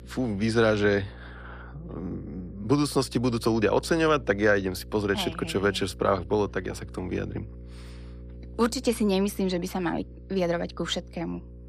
fú, vyzerá, že v budúcnosti budú to ľudia oceňovať, tak ja idem si pozrieť hej, všetko, hej. čo večer v správach bolo, tak ja sa k tomu vyjadrím. Určite si nemyslím, že by sa mali vyjadrovať ku všetkému.